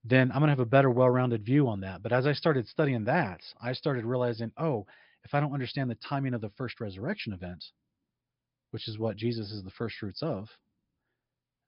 Then I'm going to have a better, well rounded view on that. But as I started studying that, I started realizing oh, if I don't understand the timing of the first resurrection event, which is what Jesus is the first fruits of,